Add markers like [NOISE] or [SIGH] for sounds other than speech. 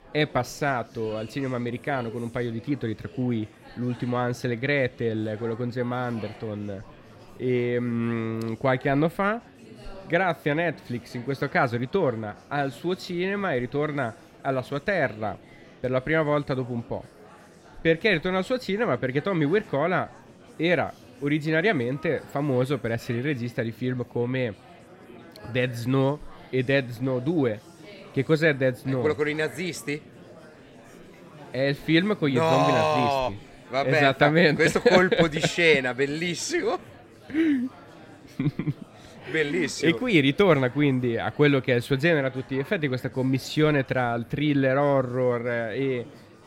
è passato al cinema americano con un paio di titoli, tra cui l'ultimo Hansel e Gretel, quello con Gemma Anderton, e, mh, qualche anno fa. Grazie a Netflix, in questo caso, ritorna al suo cinema e ritorna alla sua terra per la prima volta dopo un po'. Perché ritorna al suo cinema perché Tommy Wirkola era originariamente famoso per essere il regista di film come Dead Snow e Dead Snow 2. Che cos'è Dead Snow? È quello con i nazisti? È il film con gli no! zombie nazisti. Vabbè, questo colpo di scena, bellissimo. [RIDE] Bellissimo. E qui ritorna quindi a quello che è il suo genere a tutti gli effetti: questa commissione tra il thriller horror e